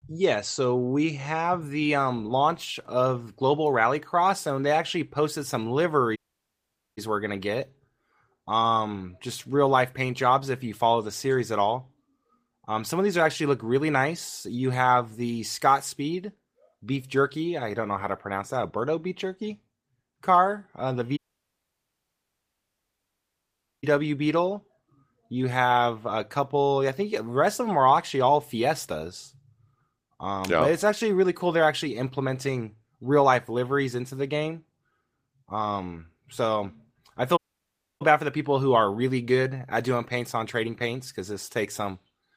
Yes, yeah, so we have the um, launch of Global Rallycross, and they actually posted some liveries we're going to get. Um, just real life paint jobs if you follow the series at all. Um, some of these are actually look really nice. You have the Scott Speed Beef Jerky. I don't know how to pronounce that. Alberto Beef Jerky car, uh, the VW Beetle. You have a couple. I think the rest of them are actually all fiestas. Um, yep. But it's actually really cool. They're actually implementing real life liveries into the game. Um, so I feel bad for the people who are really good at doing paints on trading paints because this takes some